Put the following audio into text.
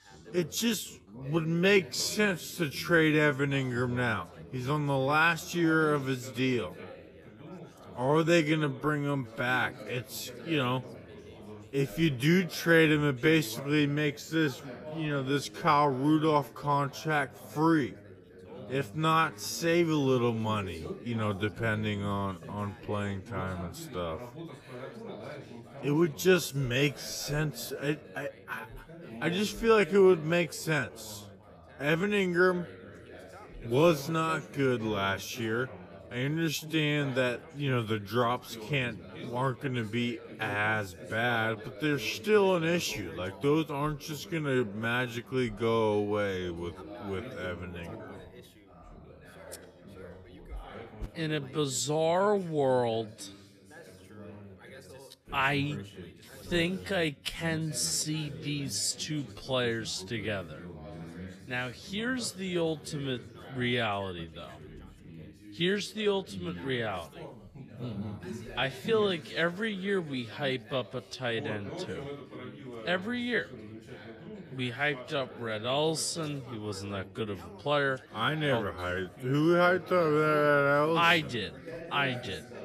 it just would make sense to trade evan ingram now he's on the last year of his deal are they going to bring him back it's you know if you do trade him it basically makes this you know this kyle rudolph contract free if not save a little money you know depending on on playing time and stuff it would just make sense i i, I just feel like it would make sense evan ingram was not good last year i understand that you know the drops can't aren't going to be as bad but they're still an issue like those aren't just going to magically go away with with evan ingram in a bizarre world, I think I can see these two players together. Now, here's the ultimate reality, though. Here's the ultimate reality. I feel like every year we hype up a tight end, too. Every year. We hyped up Red Ellison. He wasn't that good of a player. I never okay. hyped. Who hyped up Red Ellison? I did. I did.